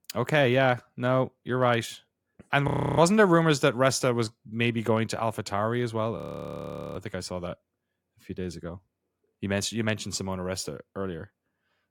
Okay. Yeah. No, you're right. And wasn't there rumors that Resta was maybe going to Tari as well? I think I saw that a few days ago. You mentioned you mentioned Simona Resta earlier. Oh,